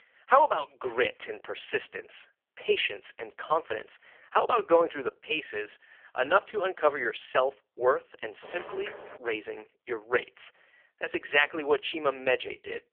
How about grit and persistence? Patience and confidence? How about going through the paces enough to uncover your self-worth and simply raising your rates? That's exactly what Chima Meje did,